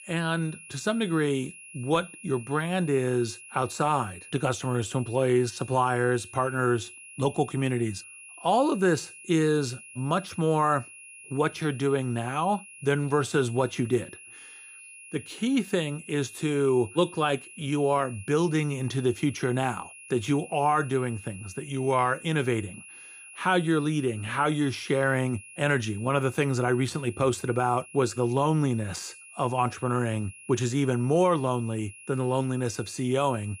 And to some degree, what your brand is outside to customers, to employees, suppliers, partners, local communities, all of this is much more. What you're doing now than versus what you did. The key thing is to look like you are building into the future now, that you are doing things, that you are innovating, how you're leading, how you're sharing energy. One of the things that I recently posted about was the loneliness of entrepreneuring, which is even more lonely than the loneliness of CEOing,